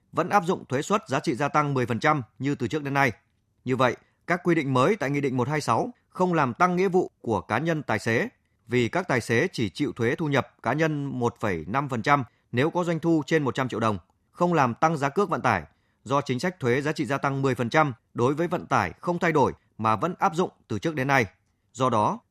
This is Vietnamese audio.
vẫn áp dụng thuế suất giá trị gia tăng 10% như từ trước đến nay. Như vậy, các quy định mới tại nghị định 126 không làm tăng nghĩa vụ của cá nhân tài xế vì các tài xế chỉ chịu thuế thu nhập cá nhân 1,5% nếu có doanh thu trên 100 triệu đồng không làm tăng giá cước vận tải do chính sách thuế giá trị gia tăng 10% đối với vận tải không thay đổi mà vẫn áp dụng từ trước đến nay. Do đó,